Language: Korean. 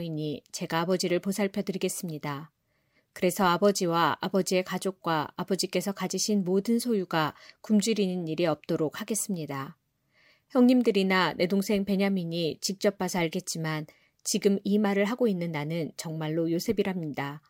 제가 아버지를 보살펴드리겠습니다. 그래서 아버지와 아버지의 가족과 아버지께서 가지신 모든 소유가 굶주리는 일이 없도록 하겠습니다. 형님들이나 내 동생 베냐민이 직접 봐서 알겠지만 지금 이 말을 하고 있는 나는 정말로 요셉이랍니다.